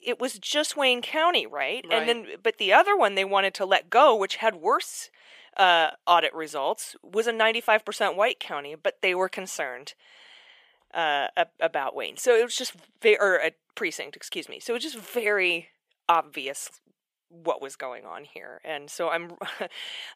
it was just Wayne County, right? right. And then, but the other one they wanted to let go, which had worse uh, audit results, was a 95% white county, but they were concerned uh, about Wayne. So it was just ve- or a precinct, excuse me. So it was just very obvious what was going on here and so i'm